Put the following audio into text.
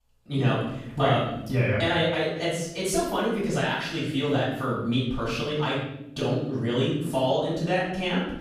You know, right. Um Yeah, yeah. And I, I, it's it's so funny because I actually feel that for me personally, I don't really fall into that camp.